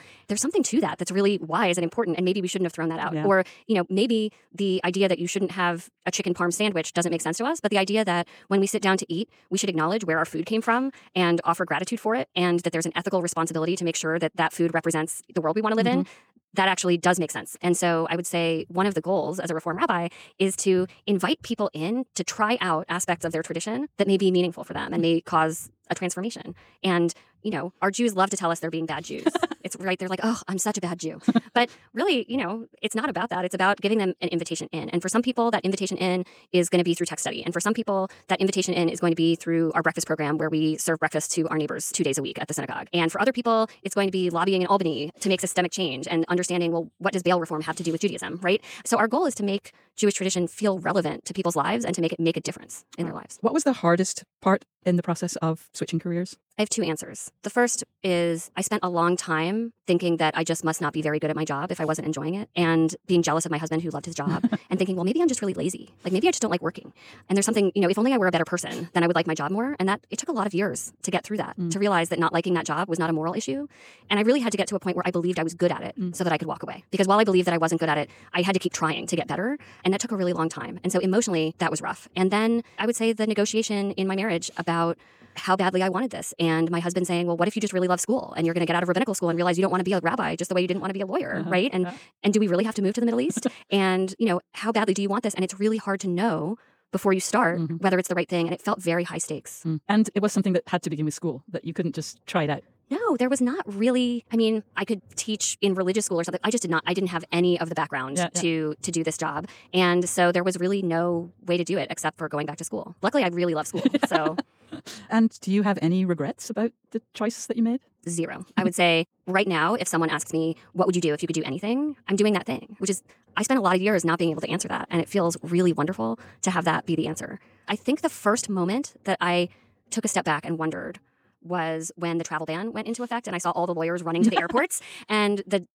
there's something to that that's really wise and important and maybe we shouldn't have thrown that out. Yeah. Or, you know, maybe the idea that you shouldn't have a chicken parm sandwich doesn't make sense to us, but the idea that when we sit down to eat, we should acknowledge where our food came from, and offer gratitude for it, and that there's an ethical responsibility to make sure that that food represents the world we want to live mm-hmm. in, that actually does make sense. And so I would say one of the goals as a Reform Rabbi is to invite people in to try out aspects of their tradition that may be meaningful for them and mm-hmm. may cause a transformation. And you know, our Jews love to tell us they're being bad Jews. it's right. They're like, oh, I'm such a bad Jew. but really, you know, it's not about that. It's about giving them an invitation in. And for some people, that invitation in, is going to be through text study. And for some people, that invitation in is going to be through our breakfast program where we serve breakfast to our neighbors two days a week at the synagogue. And for other people, it's going to be lobbying in Albany to make systemic change and understanding, well, what does bail reform have to do with Judaism, right? So our goal is to make Jewish tradition feel relevant to people's lives and to make it make a difference in uh, their lives. What was the hardest part in the process of switching careers? I have two answers. The first is I spent a long time thinking that I just must not be very good at my job if I wasn't enjoying it and being jealous of my husband who loved his job and thinking, well maybe I'm just really lazy. Like maybe I just don't like working. And there's something, you know, if only I were a better person, then I would like my job more. And that, it took a lot of years to get through that, mm. to realize that not liking that job was not a moral issue. And I really had to get to a point where I believed I was good at it mm. so that I could walk away. Because while I believed that I wasn't good at it, I had to keep trying to get better and that took a really long time and so emotionally that was rough and then i would say the negotiation in my marriage about how badly i wanted this and my husband saying well what if you just really love school and you're going to get out of rabbinical school and realize you don't want to be a rabbi just the way you didn't want to be a lawyer mm-hmm. right and yeah. and do we really have to move to the middle east and you know how badly do you want this and it's really hard to know before you start mm-hmm. whether it's the right thing and it felt very high stakes mm. and it was something that had to begin with school that you couldn't just try it out no there was not really i mean i could teach in religious school or something i just did not i didn't have any of the background yeah, to yeah. to do this job and so there was really no way to do it except for going back to school luckily i really love school so and do you have any regrets about the choice that you made? Zero. I would say right now, if someone asks me, What would you do if you could do anything? I'm doing that thing, which is, I spent a lot of years not being able to answer that. And it feels really wonderful to have that be the answer. I think the first moment that I took a step back and wondered, was when the travel ban went into effect and i saw all the lawyers running to the airports and the